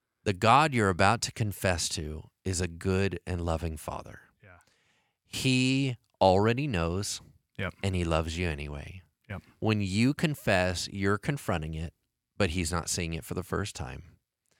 The God you're about to confess to is a good and loving father. Yeah. He already knows, yep. and he loves you anyway. Yep. When you confess, you're confronting it. But he's not seeing it for the first time,